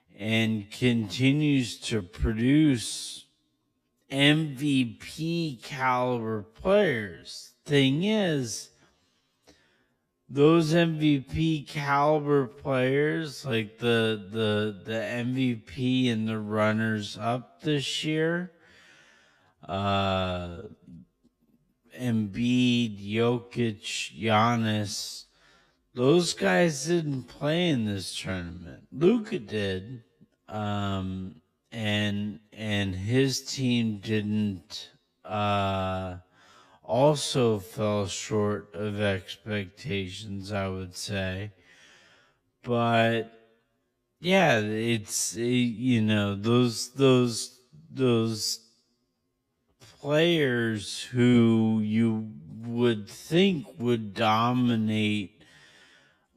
and continues to produce MVP caliber players. Thing is, those MVP caliber players like the the the MVP and the runners up this year, uh, Embiid, Jokic, Giannis. Those guys didn't play in this tournament. Luca did, um, and and his team didn't. Uh, also, fell short of expectations. I would say, but yeah, it's you know those those those players who you would think would dominate